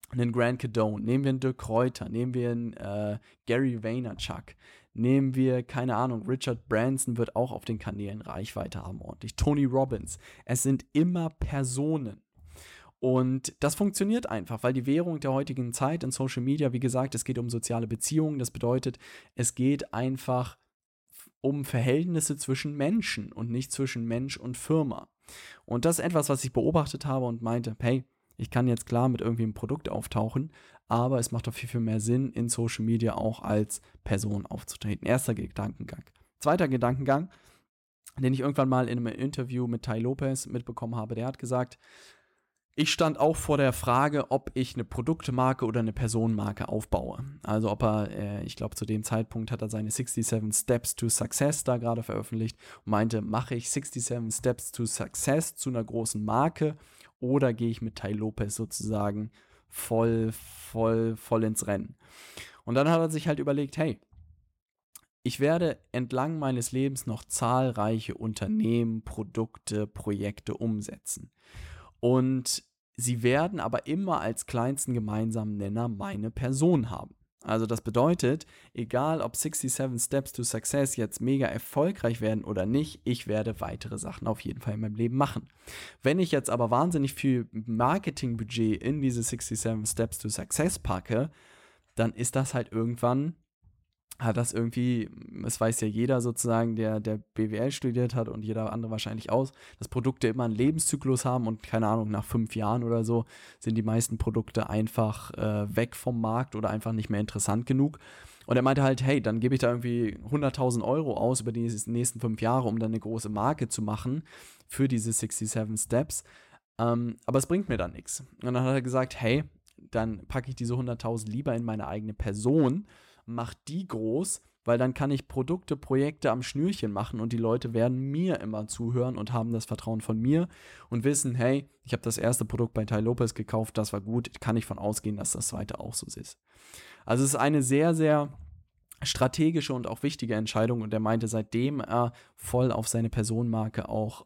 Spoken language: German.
einen Grand Cadone, nehmen wir einen Dirk Reuter, nehmen wir einen äh, Gary Vaynerchuk, nehmen wir, keine Ahnung, Richard Branson wird auch auf den Kanälen Reichweite haben ordentlich. Tony Robbins. Es sind immer Personen. Und das funktioniert einfach, weil die Währung der heutigen Zeit in Social Media, wie gesagt, es geht um soziale Beziehungen. Das bedeutet, es geht einfach um Verhältnisse zwischen Menschen und nicht zwischen Mensch und Firma. Und das ist etwas, was ich beobachtet habe und meinte, hey, ich kann jetzt klar mit irgendeinem Produkt auftauchen, aber es macht doch viel, viel mehr Sinn, in Social Media auch als Person aufzutreten. Erster Gedankengang. Zweiter Gedankengang, den ich irgendwann mal in einem Interview mit Tai Lopez mitbekommen habe, der hat gesagt, ich stand auch vor der Frage, ob ich eine Produktmarke oder eine Personenmarke aufbaue. Also ob er, ich glaube, zu dem Zeitpunkt hat er seine 67 Steps to Success da gerade veröffentlicht und meinte, mache ich 67 Steps to Success zu einer großen Marke oder gehe ich mit Tai Lopez sozusagen voll, voll, voll ins Rennen. Und dann hat er sich halt überlegt, hey, ich werde entlang meines Lebens noch zahlreiche Unternehmen, Produkte, Projekte umsetzen. Und sie werden aber immer als kleinsten gemeinsamen Nenner meine Person haben. Also das bedeutet, egal ob 67 Steps to Success jetzt mega erfolgreich werden oder nicht, ich werde weitere Sachen auf jeden Fall in meinem Leben machen. Wenn ich jetzt aber wahnsinnig viel Marketingbudget in diese 67 Steps to Success packe, dann ist das halt irgendwann hat das irgendwie, es weiß ja jeder sozusagen, der der BWL studiert hat und jeder andere wahrscheinlich auch, dass Produkte immer einen Lebenszyklus haben und keine Ahnung, nach fünf Jahren oder so sind die meisten Produkte einfach äh, weg vom Markt oder einfach nicht mehr interessant genug. Und er meinte halt, hey, dann gebe ich da irgendwie 100.000 Euro aus über die nächsten fünf Jahre, um dann eine große Marke zu machen für diese 67 Steps. Ähm, aber es bringt mir dann nichts. Und dann hat er gesagt, hey... Dann packe ich diese 100.000 lieber in meine eigene Person, mache die groß, weil dann kann ich Produkte, Projekte am Schnürchen machen und die Leute werden mir immer zuhören und haben das Vertrauen von mir und wissen: Hey, ich habe das erste Produkt bei Tai Lopez gekauft, das war gut, kann ich davon ausgehen, dass das zweite auch so ist. Also, es ist eine sehr, sehr strategische und auch wichtige Entscheidung und er meinte, seitdem er voll auf seine Personenmarke auch